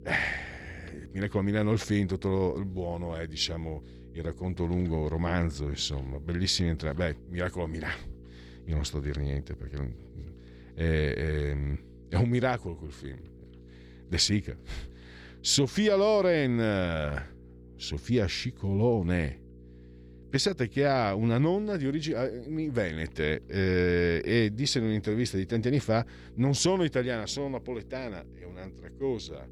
Eh, miracolo a Milano il film, Totò il buono è, eh, diciamo, il racconto lungo, il romanzo, insomma, bellissimi Beh, Miracolo a Milano, io non sto a dire niente perché è, è, è un miracolo quel film, the Sica. Sofia Loren, Sofia Scicolone, pensate che ha una nonna di origine venete eh, e disse in un'intervista di tanti anni fa, non sono italiana, sono napoletana, è un'altra cosa,